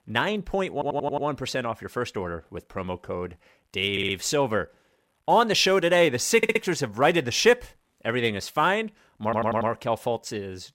9.1% off your first order with promo code Dave Silver. On the show today, the Sixers have righted the ship. Everything is fine. Markel Fultz is